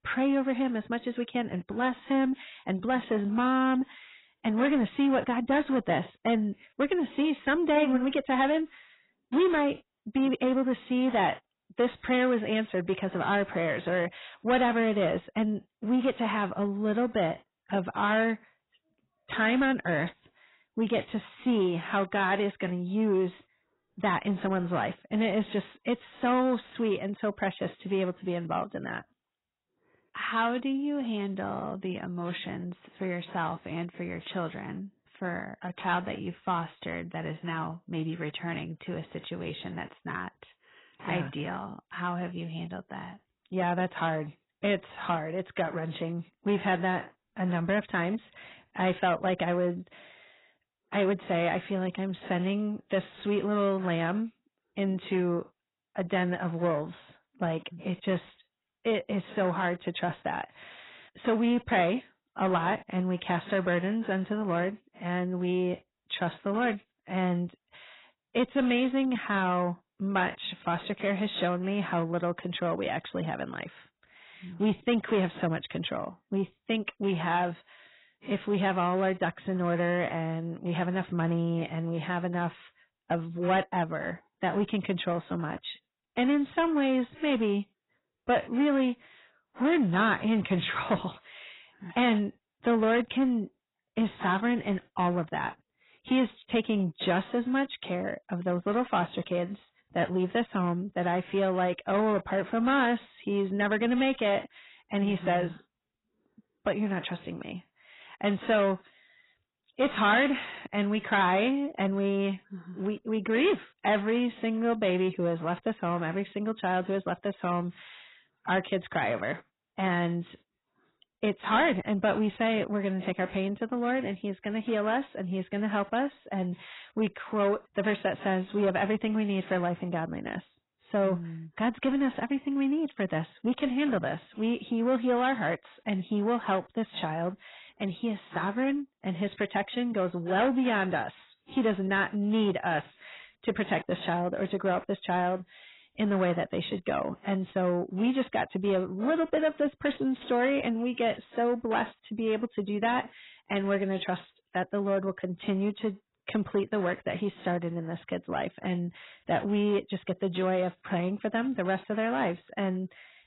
pray over him as much as we can and bless him and bless his mom. And we're going to see what God does with this. And we're going to see someday when we get to heaven, we might be able to see that this prayer was answered because of our prayers or whatever it is. And we get to have a little bit of our time on earth. We get to see how God is going to use. That in someone's life. And it is just, it's so sweet and so precious to be able to be involved in that. How do you handle the emotions for yourself and for your children for a child that you fostered that is now maybe returning to a situation that's not yeah. ideal? How have you handled that? Yeah, that's hard. It's hard. It's gut wrenching. We've had that a number of times. I felt like I would. I would say I feel like I'm sending this sweet little lamb into a den of wolves. Like mm-hmm. it just it is so hard to trust that. So we pray a lot and we cast our burdens unto the Lord and we trust the Lord. And it's amazing how much foster care has shown me how little control we actually have in life. Mm-hmm. We think we have so much control. We think we have if we have all our ducks in order and we have enough money and we have enough of whatever that we can control so much and in some ways maybe but really we're not in control and the lord can is sovereign in all of that he is taking just as much care of those little foster kids that leave this home that i feel like oh apart from us he's never going to make it and he mm-hmm. says but you're not trusting me and so it's hard and we cry and we, mm-hmm. we we grieve every single baby who has left this home every single child who has left this home our kids cry over and it's hard and but we say we're going to take our pain to the lord and he's going to heal us and he's going to help us and we quote the verse that says we have everything we need for life and godliness so mm. god's given us everything we need for this we can handle this we he will heal our hearts and he will help this child and he is sovereign and his protection goes well beyond us he does not need us to protect this child or to grow up this child in the way that they should go. And so we just got to be a little bit of this person's story, and we get so blessed to be able to do that. And we're going to trust that the Lord will continue to complete the work that He started in this kid's life, and that we just get the joy of praying for them the rest of their lives. And